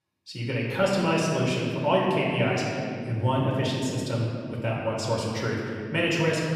So you get a customized solution for all your KPIs in one efficient system with that one source of truth. Manage risk,